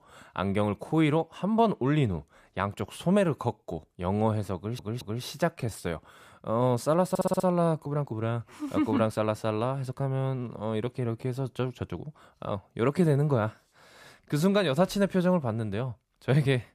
안경을 코이로 한번 올린 후 양쪽 소매를 걷고 영어 해석을 시작했어요. 어, 살라 살라, 꾸브랑꾸브랑꾸브랑 살라 살라 해석하면 어 이렇게 이렇게 해서 저쪽 저쪽, 어렇게 되는 거야. 그 순간 여사친의 표정을 봤는데요. 저에게